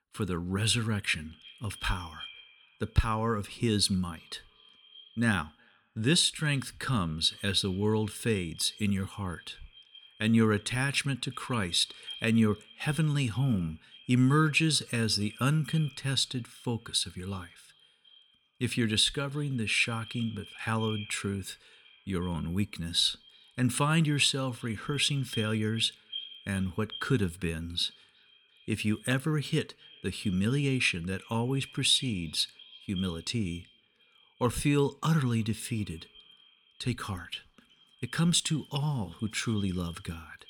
for the resurrection of power, the power of his might. Now, this strength comes as the world fades in your heart and your attachment to Christ and your heavenly home emerges as the uncontested focus of your life. If you're discovering the shocking but hallowed truth your own weakness and find yourself rehearsing failures and what could have been's if you ever hit the humiliation that always precedes humility or feel utterly defeated, take heart. It comes to all who truly love God.